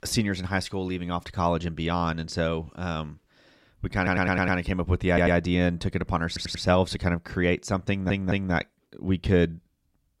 seniors in high school, leaving off to college and beyond, and so um, we kind of came up with the idea and took it upon ourselves to kind of create something that we could